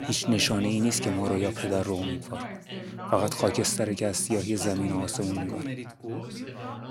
هیچ نشانه ای نیست که ما رو یا پدر رو امیدوار کنه فقط خاکستر که از زمین و آسمون میبره.